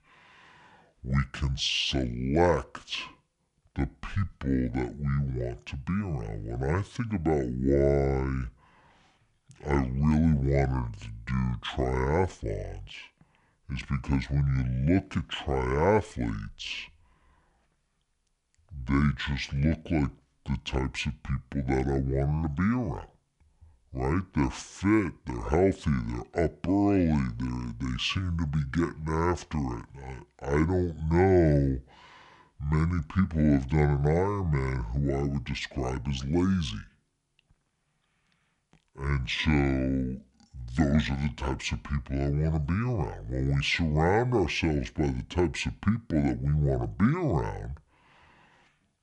we can select the people that we want to be around. when i think about why i really wanted to do triathlons is because when you look at triathletes, they just look like the types of people that I wanted to be around, right? They're fit, they're healthy, they're up early, they they seem to be getting after it. I, I don't know many people who have done an Ironman who I would describe as lazy. And so those are the types of people I want to be around. When we surround ourselves by the types of people that we want to be around,